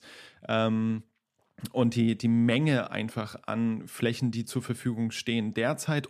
ähm, und die, die Menge einfach an Flächen, die zur Verfügung stehen, derzeit